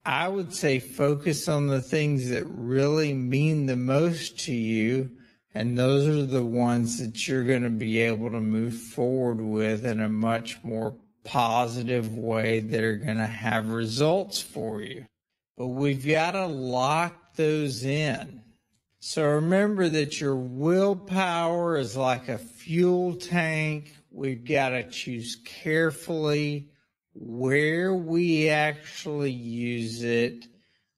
I would say focus on the things that really mean the most to you, and those are the ones that you're going to be able to move forward with in a much more positive way that are going to have results for you but we've got to lock those in so remember that your willpower is like a fuel tank we've got to choose carefully where we actually use it